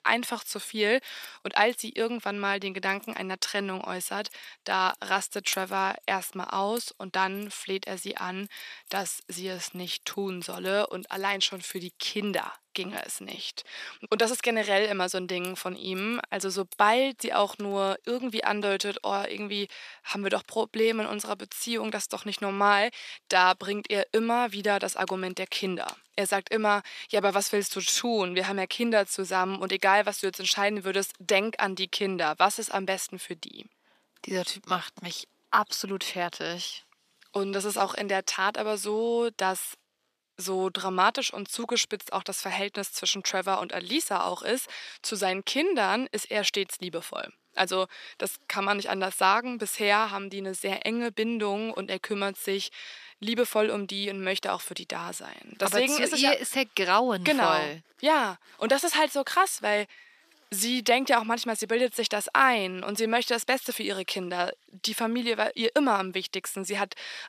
einfach zu viel. Und als sie irgendwann mal den Gedanken einer Trennung äußert, da rastet Trevor erstmal aus und dann fleht er sie an, dass sie es nicht tun solle und allein schon für die Kinder. Ginge es nicht. Und das ist generell immer so ein Ding von ihm. Also, sobald sie auch nur irgendwie andeutet, oh, irgendwie haben wir doch Probleme in unserer Beziehung, das ist doch nicht normal, da bringt er immer wieder das Argument der Kinder. Er sagt immer, ja, aber was willst du tun? Wir haben ja Kinder zusammen und egal, was du jetzt entscheiden würdest, denk an die Kinder. Was ist am besten für die? Dieser Typ macht mich absolut fertig. Und das ist auch in der Tat aber so, dass so dramatisch und zugespitzt auch das Verhältnis zwischen Trevor und Alisa auch ist, zu seinen Kindern ist er stets liebevoll. Also, das kann man nicht anders sagen, bisher haben die eine sehr enge Bindung und er kümmert sich liebevoll um die und möchte auch für die da sein. Deswegen Aber zu ist, ihr ja, ist er sehr Genau, Ja, und das ist halt so krass, weil Sie denkt ja auch manchmal, sie bildet sich das ein und sie möchte das Beste für ihre Kinder. Die Familie war ihr immer am wichtigsten. Sie hat